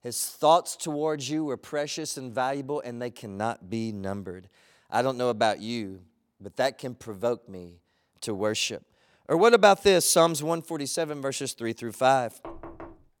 His thoughts towards you were precious and valuable, and they cannot be numbered. I don't know about you, but that can provoke me to worship. Or what about this? Psalms 147, verses 3 through 5.